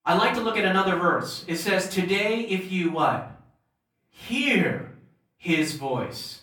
I like to look at another verse. It says, "Today, if you what hear." His voice.